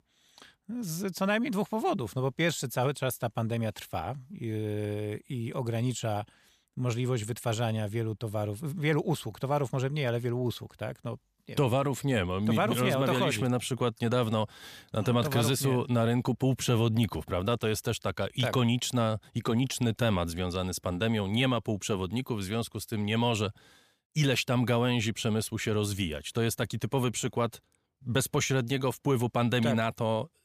z co najmniej dwóch powodów. No, bo pierwsze, cały czas ta pandemia trwa i, i ogranicza możliwość wytwarzania wielu towarów, wielu usług. Towarów może mniej, ale wielu usług, tak? No towarów nie ma. rozmawialiśmy na przykład niedawno na temat no, kryzysu nie. na rynku półprzewodników, prawda? To jest też taka tak. ikoniczna, ikoniczny temat związany z pandemią. Nie ma półprzewodników, w związku z tym nie może ileś tam gałęzi przemysłu się rozwijać. To jest taki typowy przykład bezpośredniego wpływu pandemii tak. na to,